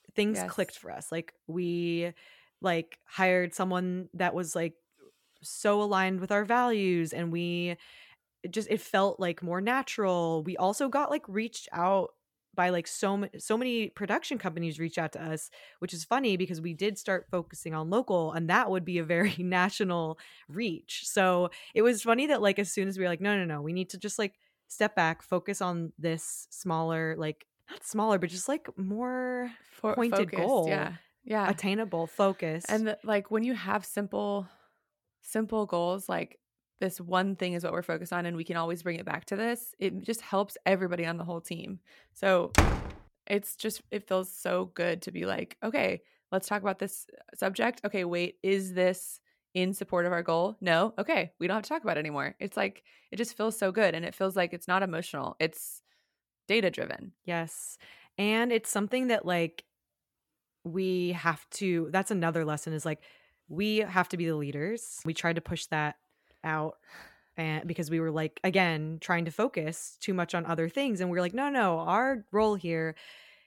things yes. clicked for us. Like we like hired someone that was like so aligned with our values and we it just it felt like more natural. We also got like reached out. By like so, so many production companies reach out to us, which is funny because we did start focusing on local, and that would be a very national reach. So it was funny that like as soon as we were like, no, no, no, we need to just like step back, focus on this smaller, like not smaller, but just like more F- pointed focused, goal, yeah, yeah, attainable focus. And the, like when you have simple, simple goals, like. This one thing is what we're focused on, and we can always bring it back to this. It just helps everybody on the whole team. So it's just, it feels so good to be like, okay, let's talk about this subject. Okay, wait, is this in support of our goal? No. Okay, we don't have to talk about it anymore. It's like, it just feels so good. And it feels like it's not emotional, it's data driven. Yes. And it's something that, like, we have to, that's another lesson is like, we have to be the leaders. We tried to push that out and because we were like again trying to focus too much on other things and we we're like no no our role here